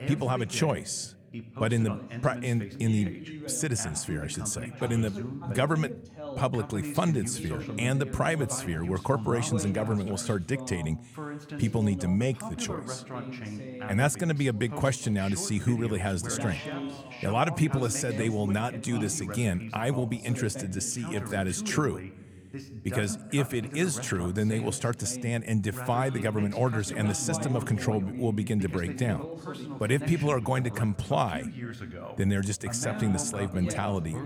people have a choice but in the in in the citizen sphere I should say but in the government publicly funded sphere and the private sphere where corporations and government will start dictating people need to make the choice and that's going to be a big question now to see who really has the strength A lot of people have said they will not do this again. I will be interested to see if that is true. Because if it is true, then they will start to stand and defy the government orders and the system of control will begin to break down. But if people are going to comply, then they're just accepting the slave mentality